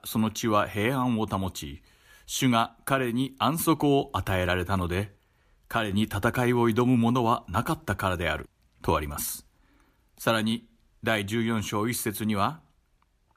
その地は平安を保ち主が彼に安息を与えられたので彼に戦いを挑むものはなかったからであるとありますさらに第十四章一節には